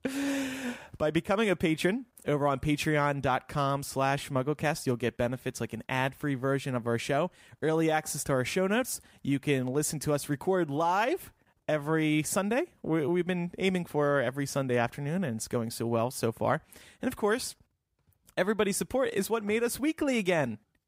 by becoming a patron over on patreon.com slash mugglecast you'll get benefits like an ad-free version of our show early access to our show notes you can listen to us record live every sunday we- we've been aiming for every sunday afternoon and it's going so well so far and of course everybody's support is what made us weekly again